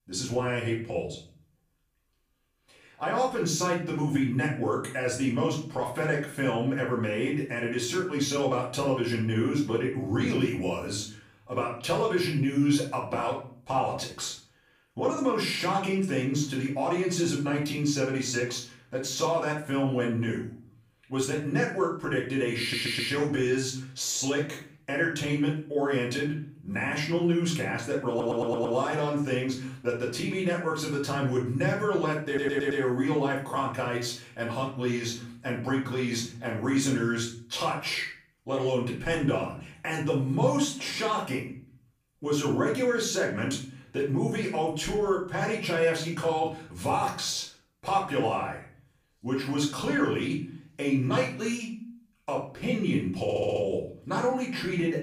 This is why I hate polls. I often cite the movie Network as the most prophetic film ever made, and it is certainly so about television news, but it really was about television news about politics one of the most shocking things to the audiences of 1976 that saw that film when new was that network predicted a showbiz slick entertainment oriented national newscast that relied on things that the tv networks of the time would never let their real-life cronkites and huntleys and brinkleys and reasoners touch let alone depend on and the most shocking was a regular segment that movie auteur Patty Chayefsky called Vox Populi, which was clearly a nightly opinion poll, not only treated